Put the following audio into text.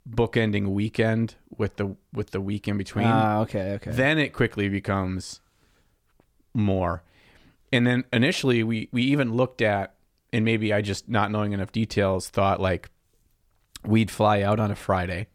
bookending weekend with the with the week in between. Ah, okay, okay. Then it quickly becomes more. And then initially we, we even looked at and maybe I just not knowing enough details thought like we'd fly out on a Friday,